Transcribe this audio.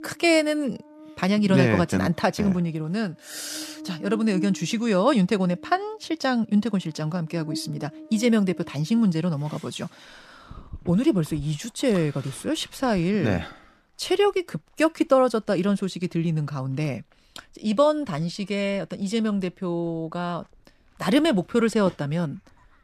크게는 반향이 일어날 네, 것같지는 않다. 지금 네. 분위기로는. 자, 여러분의 의견 주시고요. 윤태곤의 판 실장, 윤태곤 실장과 함께 하고 있습니다. 이재명 대표 단식 문제로 넘어가 보죠. 오늘이 벌써 2주째가 됐어요. 14일. 네. 체력이 급격히 떨어졌다 이런 소식이 들리는 가운데 이번 단식에 어떤 이재명 대표가 나름의 목표를 세웠다면